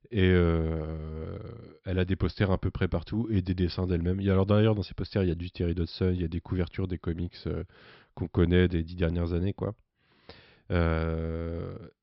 Et euh, elle a des posters à peu près partout, et des dessins d'elle-même. Et, alors d'ailleurs, dans ces posters, il y a du Terry Dodson, il y a des couvertures des comics euh, qu'on connaît des dix dernières années. Quoi. Euh,